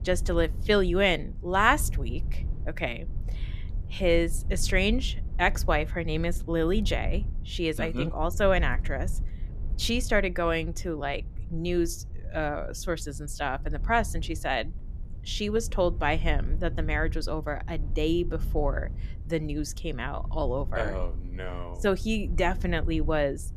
just to live, fill you in, last week, okay, his estranged ex wife, her name is Lily J, she is, mm-hmm. I think, also an actress, she started going to like news uh, sources and stuff in the press, and she said, she was told by him that the marriage was over a day before the news came out all over. Oh no. So he definitely was